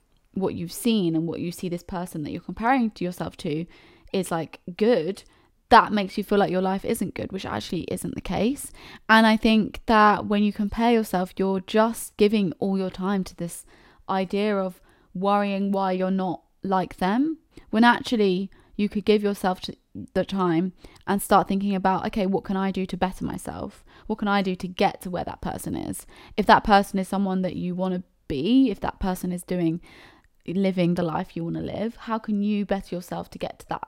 what you've seen and what you see this person that you're comparing to yourself to is like good, that makes you feel like your life isn't good, which actually isn't the case. And I think that when you compare yourself, you're just giving all your time to this idea of worrying why you're not like them, when actually you could give yourself to the time and start thinking about, okay, what can I do to better myself? What can I do to get to where that person is? If that person is someone that you want to be, if that person is doing living the life you want to live how can you better yourself to get to that